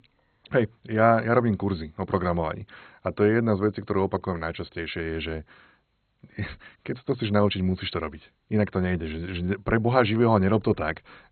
Hej, ja, ja robím kurzy o programovaní a to je jedna z vecí, ktorú opakujem najčastejšie, je, že keď si to chceš naučiť, musíš to robiť. Inak to nejde. Že, že pre Boha živého nerob to tak,